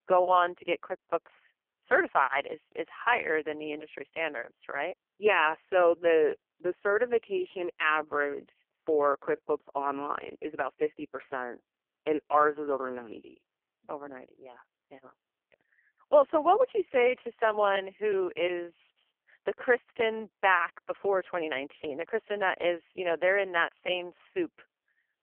go on to get quickbooks certified is is higher than the industry standards right yeah so the the certification average for quickbooks online is about 50% and ours is over 90 over 90 yeah yeah well, so what would you say to someone who is the Kristen back before 2019, the Kristen that is, you know, they're in that same soup?